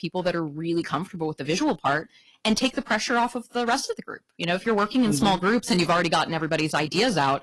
that are really comfortable with the visual part and take the pressure off of the rest of the group. You know, if you're working in mm-hmm. small groups and you've already gotten everybody's ideas